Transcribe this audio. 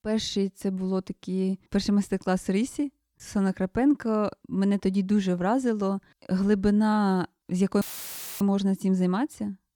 Перший це було такі перший майстер-клас Рісі Сона Крапенко, мене тоді дуже вразило. Глибина, з якою можна цим займатися,